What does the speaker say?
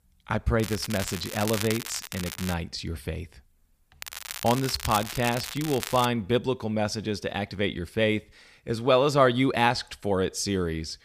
I pray this message elevates and ignites your faith. On this podcast, you will find biblical messages to activate your faith. As well as our "You Asked for It" series,